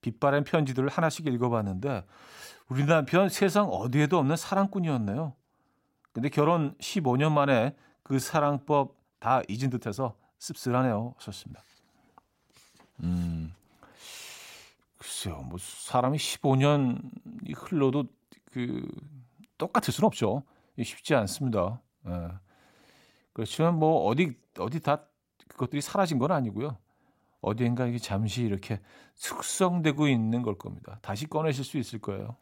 빛바랜 편지들을 하나씩 읽어봤는데 우리 남편 세상 어디에도 없는 사랑꾼이었네요. 근데 결혼 15년 만에 그 사랑법 다 잊은 듯해서 씁쓸하네요. 썼습니다. 음... 글쎄요, 뭐, 사람이 15년이 흘러도, 그, 똑같을 수는 없죠. 쉽지 않습니다. 에. 그렇지만, 뭐, 어디, 어디 다, 그것들이 사라진 건 아니고요. 어딘가 디 이게 잠시 이렇게 숙성되고 있는 걸 겁니다. 다시 꺼내실 수 있을 거예요.